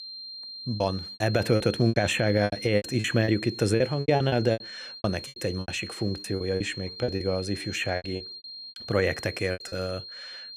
ebbe töltött munkásságáért ismerjük itt az érhangjánál, de van neki itt egy másik funkciója is, mégpedig az ifjúsági projektekért